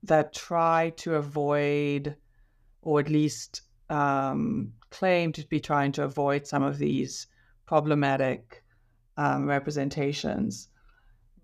that try to avoid, or at least um, claim to be trying to avoid some of these problematic. Um, representations.